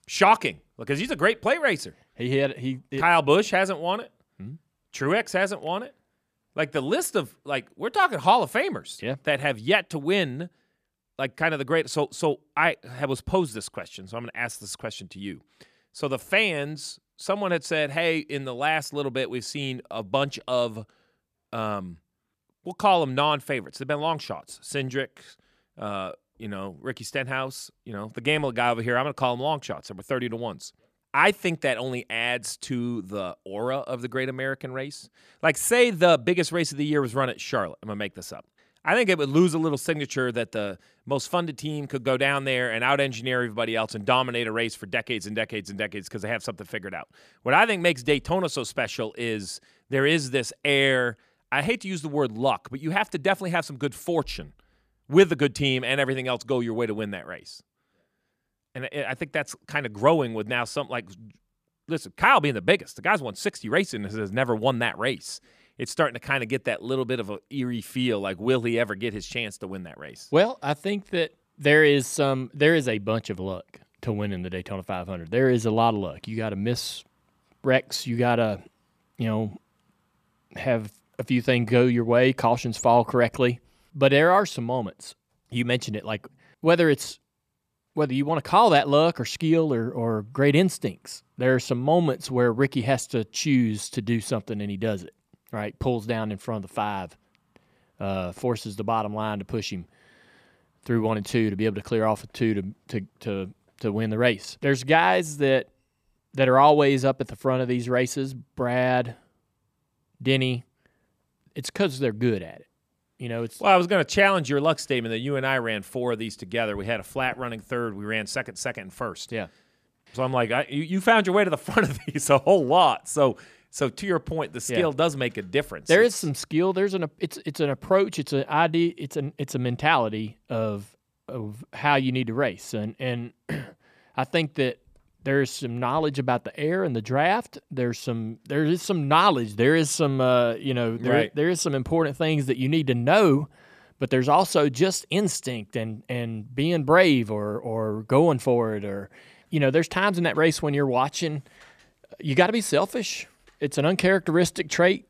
shocking because he's a great play racer. He had he Kyle Busch hasn't won it. Hmm? Truex hasn't won it. Like the list of like we're talking Hall of Famers yeah. that have yet to win. Like kind of the great, so so I have was posed this question, so I'm going to ask this question to you. So the fans, someone had said, hey, in the last little bit, we've seen a bunch of, um, we'll call them non-favorites. They've been long shots, cindric uh, you know, Ricky Stenhouse, you know, the gamble guy over here. I'm going to call them long shots. They thirty to ones. I think that only adds to the aura of the Great American Race. Like say the biggest race of the year was run at Charlotte. I'm going to make this up. I think it would lose a little signature that the most funded team could go down there and out engineer everybody else and dominate a race for decades and decades and decades because they have something figured out. What I think makes Daytona so special is there is this air, I hate to use the word luck, but you have to definitely have some good fortune with a good team and everything else go your way to win that race. And I think that's kind of growing with now something like, listen, Kyle being the biggest, the guy's won 60 races and has never won that race. It's starting to kind of get that little bit of an eerie feel. Like, will he ever get his chance to win that race? Well, I think that there is some, there is a bunch of luck to win in the Daytona Five Hundred. There is a lot of luck. You got to miss wrecks. You got to, you know, have a few things go your way. Cautions fall correctly. But there are some moments. You mentioned it. Like whether it's whether you want to call that luck or skill or or great instincts. There are some moments where Ricky has to choose to do something and he does it. Right pulls down in front of the five, uh, forces the bottom line to push him through one and two to be able to clear off the of two to, to to to win the race. There's guys that that are always up at the front of these races. Brad, Denny, it's because they're good at it. You know, it's- well, I was going to challenge your luck statement that you and I ran four of these together. We had a flat running third. We ran second, second, and first. Yeah. So I'm like, you you found your way to the front of these a whole lot. So. So to your point, the skill yeah. does make a difference. There is some skill. There's an it's, it's an approach. It's an idea. It's an, it's a mentality of of how you need to race. And and I think that there is some knowledge about the air and the draft. There's some there is some knowledge. There is some uh, you know there, right. there is some important things that you need to know. But there's also just instinct and and being brave or, or going for it or you know there's times in that race when you're watching, you got to be selfish. It's an uncharacteristic trait.